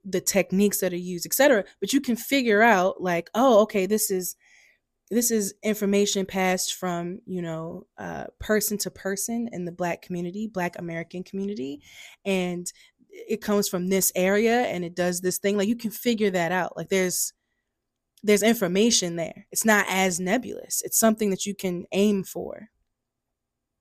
The techniques that are used, et etc, but you can figure out like, oh, okay, this is this is information passed from you know uh, person to person in the black community, black American community and it comes from this area and it does this thing like you can figure that out like there's there's information there. It's not as nebulous. It's something that you can aim for.